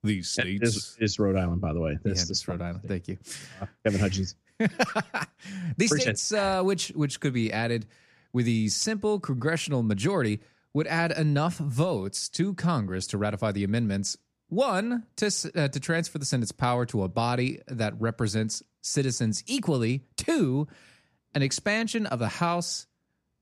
These states. This is Rhode Island, by the way. This is Rhode Island. State. Thank you. Uh, Kevin Hutchins. These Appreciate. states, uh, which which could be added with a simple congressional majority, would add enough votes to Congress to ratify the amendments: one, to uh, to transfer the Senate's power to a body that represents citizens equally; two, an expansion of the House